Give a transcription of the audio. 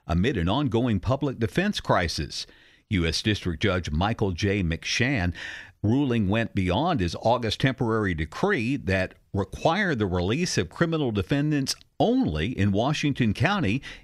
amid an ongoing public defense crisis. U.S. District Judge Michael J. McShan ruling went beyond his August temporary decree that required the release of criminal defendants only in Washington County